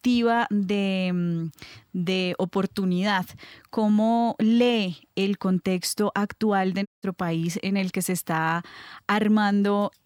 de de oportunidad. ¿Cómo lee el contexto actual de nuestro país en el que se está armando,